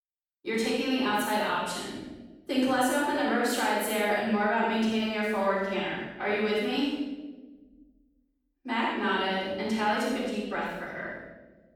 You're taking the outside option. Think less about the number of strides there and more about maintaining your forward canter. Are you with me? Mac nodded, and Tally took a deep breath for her.